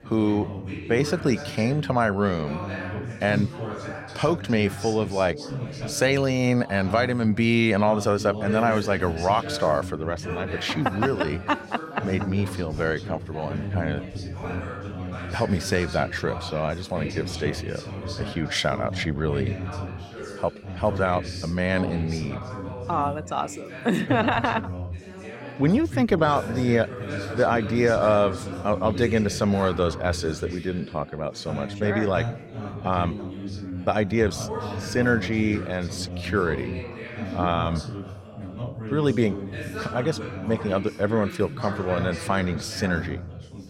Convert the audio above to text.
who basically came to my room oh, wow. and poked me full of like saline and vitamin B and all this other stuff. And then I was like a rock star for the rest of the night, but she really made me feel very comfortable and kind of helped me save that trip. So I just want to give Stacey a, a huge shout out. She really help, helped out a man in need. Oh, that's awesome. when you think about the, uh, the idea of, I'll, I'll dig into some more of those S's that we didn't talk about so much, sure. maybe like um, the idea of synergy and security mm-hmm. um, really being, I guess, making other, everyone feel comfortable and then finding synergy.